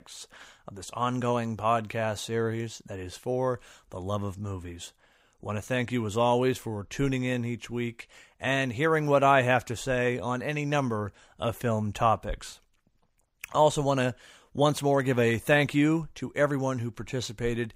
of this ongoing podcast series that is for the love of movies I want to thank you as always for tuning in each week and hearing what i have to say on any number of film topics i also want to once more give a thank you to everyone who participated